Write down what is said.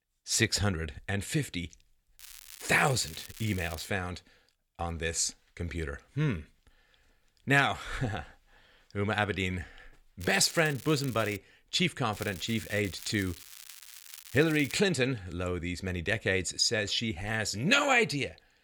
Six hundred and fifty thousand emails found on this computer. hmm now Uma Abedin, best friend, bosom buddy, chief confidant, chief aide to Hillary Clinton. lo, these many decades, says she has no idea